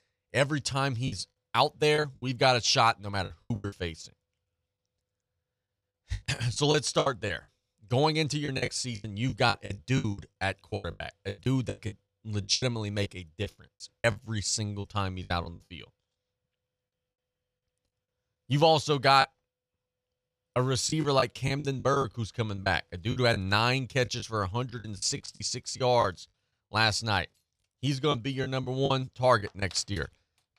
every time he's out there we've got a shot no matter who we're facing so let's start there going into your next season you've got a dude at quarterback a dude that could legitimately make a difference every single time he's out on the field you've also got a receiver like camden burke who's coming back a dude who had nine catches for 166 yards last night he's going to be your number one target next year